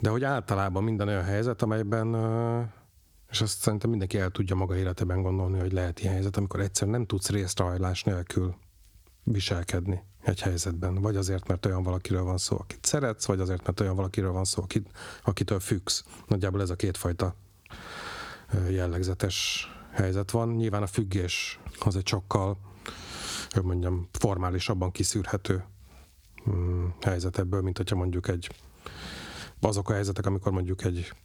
De hogy általában minden olyan helyzet, amelyben, és azt szerintem mindenki el tudja maga életében gondolni, hogy lehet ilyen helyzet, amikor egyszer nem tudsz rajlás nélkül viselkedni egy helyzetben. Vagy azért, mert olyan valakiről van szó, akit szeretsz, vagy azért, mert olyan valakiről van szó, akit, akitől függsz. Nagyjából ez a kétfajta jellegzetes helyzet van. Nyilván a függés az egy sokkal, hogy mondjam, formálisabban kiszűrhető helyzet ebből, mint hogyha mondjuk egy azok a helyzetek, amikor mondjuk egy